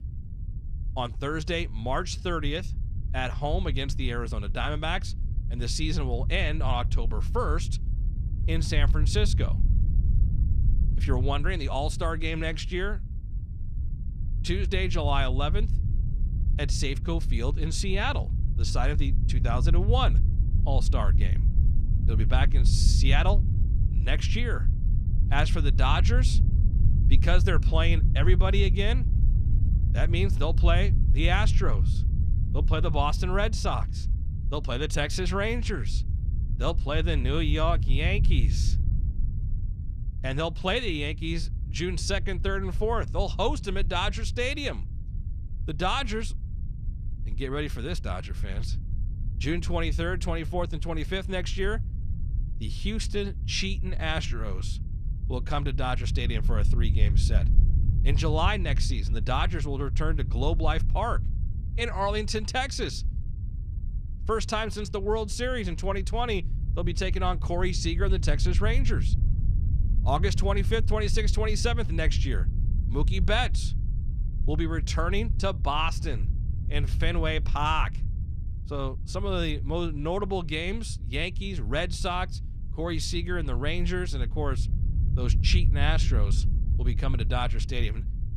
on Thursday, March 30th. At home against the Arizona Diamondbacks, and the season will end on October 1st in San Francisco. If you're wondering, the All Star game next year, Tuesday, July 11th at Safeco Field in Seattle, the site of the 2001 All Star game. They'll be back in Seattle next year. As for the Dodgers, because they're playing everybody again, that means they'll play the Astros. They'll play the Boston Red Sox. They'll play the Texas Rangers. They'll play the New York Yankees. And they'll play the Yankees June 2nd, 3rd and 4th. They'll host them at Dodger Stadium. The Dodgers and get ready for this Dodger fans. June 23rd, 24th and 25th next year, the Houston Cheatin' Astros will come to Dodger Stadium for a three-game set. In July next season, the Dodgers will return to Globe Life Park in Arlington, Texas. First time since the World Series in 2020 they'll be taking on Corey Seager and the Texas Rangers. August 25th, 26th, 27th next year. Mookie Betts will be returning to Boston in Fenway Park. So some of the most notable games, Yankees, Red Sox, Corey Seager and the Rangers and of course those cheating Astros will be coming to Dodger Stadium.